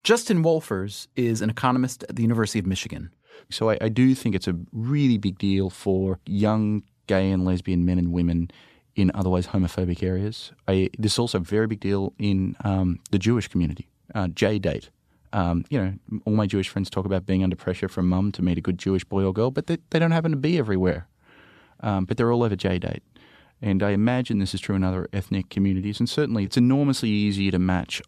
Justin Wolfers is an economist at the University of Michigan. So I, I do think it's a really big deal for young gay and lesbian men and women in otherwise homophobic areas. I, this is also a very big deal in um, the Jewish community. Uh, J date. Um, you know, all my Jewish friends talk about being under pressure from mum to meet a good Jewish boy or girl, but they, they don't happen to be everywhere. Um, but they're all over J date, and I imagine this is true in other ethnic communities. And certainly, it's enormously easier to match